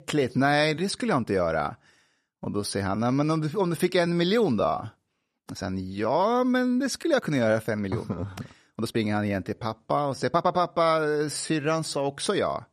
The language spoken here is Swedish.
nej det skulle jag inte göra. Och då säger han, men om, du, om du fick en miljon då? Och sen ja, men det skulle jag kunna göra för en miljon. Och då springer han igen till pappa och säger pappa, pappa, syrran sa också ja.